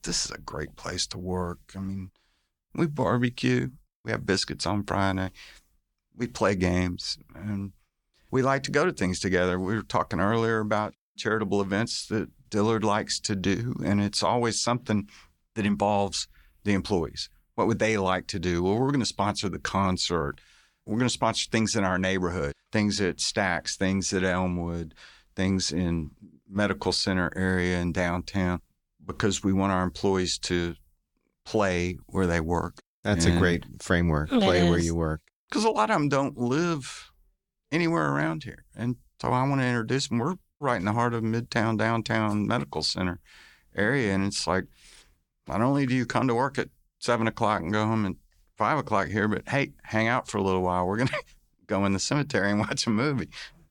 this is a great place to work. I mean, we barbecue, we have biscuits on Friday, we play games, and we like to go to things together. We were talking earlier about charitable events that Dillard likes to do, and it's always something that involves the employees. What would they like to do? Well, we're going to sponsor the concert. We're going to sponsor things in our neighborhood, things at Stacks, things at Elmwood, things in Medical Center area in downtown, because we want our employees to play where they work. That's a great framework. Yeah, play where you work, because a lot of them don't live anywhere around here, and so I want to introduce them. We're right in the heart of Midtown, downtown, Medical Center area, and it's like not only do you come to work at seven o'clock and go home and five o'clock here but hey hang out for a little while we're gonna go in the cemetery and watch a movie yeah you know?